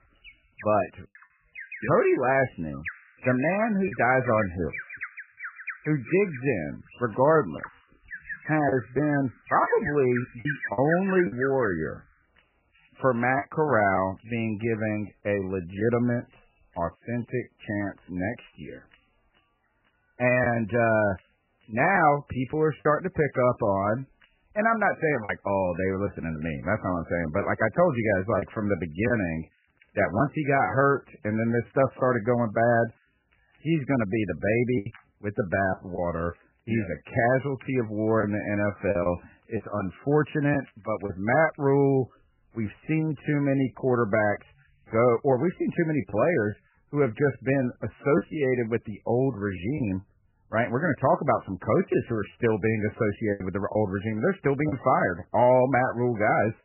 but cody lashney the man who dies on hills who digs in regardless has been probably the only warrior. For Matt Corral being given a legitimate, authentic chance next year. And uh, now people are starting to pick up on, and I'm not saying like, oh, they were listening to me. That's not what I'm saying. But like I told you guys, like from the beginning, that once he got hurt and then this stuff started going bad, he's going to be the baby with the bathwater. He's yeah. a casualty of war in the NFL. It's unfortunate. But with Matt Rule, We've seen too many quarterbacks go, or we've seen too many players who have just been associated with the old regime, right? We're going to talk about some coaches who are still being associated with the old regime. They're still being fired. All Matt Rule guys,